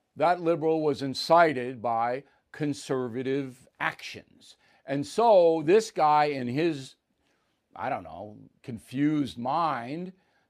that liberal was incited by conservative actions. And so this guy, in his, I don't know, confused mind,